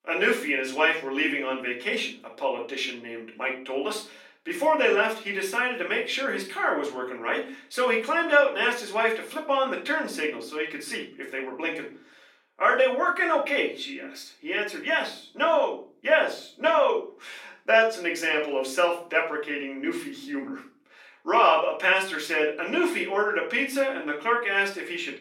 A noofy and his wife were leaving on vacation. A politician named Mike told us. Before they left, he decided to make sure his car was working right. So he climbed out and asked his wife to flip on the turn signals so he could see if they were blinking. Are they working okay? She asked. He answered, "Yes, no, yes, no." That's an example of self-deprecating Newfie humor. Rob, a pastor, said a Newfie ordered a pizza and the clerk asked if he should